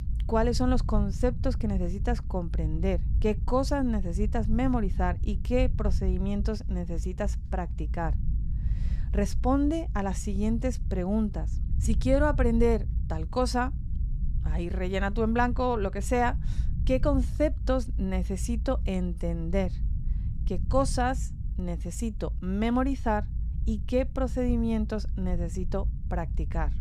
¿Cuáles son los conceptos que necesitas comprender? ¿Qué cosas necesitas memorizar y qué procedimientos necesitas practicar? Responde a las siguientes preguntas. Si quiero aprender tal cosa, ahí rellena tú en blanco lo que sea, ¿qué conceptos necesito entender? ¿Qué cosas necesito memorizar y qué procedimientos necesito practicar?